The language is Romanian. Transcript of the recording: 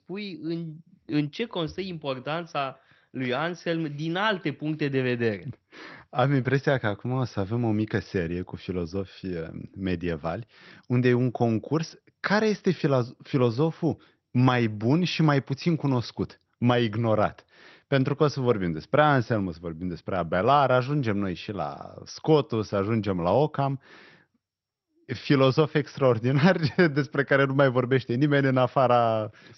în, în ce constă importanța lui Anselm din alte puncte de vedere. Am impresia că acum o să avem o mică serie cu filozofi medievali unde e un concurs care este filozoful mai bun și mai puțin cunoscut mai ignorat. Pentru că o să vorbim despre Anselm, o să vorbim despre Abelar, ajungem noi și la Scotus, ajungem la Ocam. Filozofi extraordinari despre care nu mai vorbește nimeni în afara